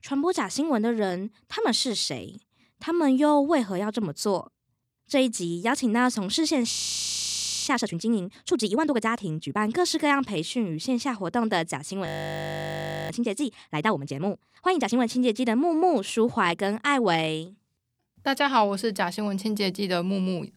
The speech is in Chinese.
传播假新闻的人，他们是谁？他们又为何要这么做？这一集邀请到从事线下社群经营、触及一万多个家庭、举办各式各样培训与线下活动的“假新闻清洁剂”来到我们节目。欢迎“假新闻清洁剂”的木木、舒怀跟艾维。大家好，我是“假新闻清洁剂”的木木